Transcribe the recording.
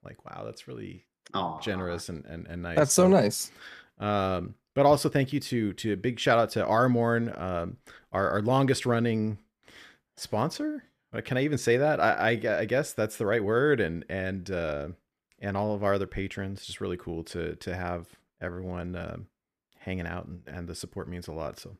like, wow, that's really Aww. generous and, and, and nice. That's so, so nice. Um but also thank you to to a big shout out to Armorne, um, our um our longest running sponsor can i even say that I, I i guess that's the right word and and uh and all of our other patrons just really cool to to have everyone uh, hanging out and and the support means a lot so